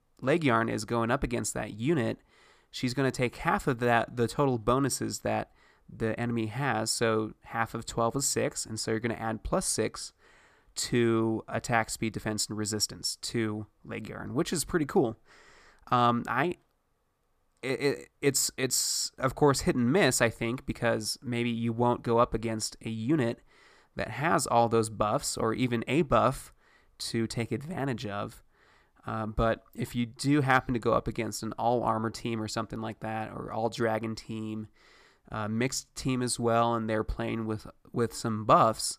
leg yarn is going up against that unit she's going to take half of that the total bonuses that the enemy has so half of twelve is six, and so you're going to add plus six to attack speed, defense, and resistance to leg yarn, which is pretty cool. Um, I it, it, it's it's of course hit and miss. I think because maybe you won't go up against a unit that has all those buffs or even a buff to take advantage of. Uh, but if you do happen to go up against an all armor team or something like that or all dragon team. Uh, mixed team as well and they're playing with with some buffs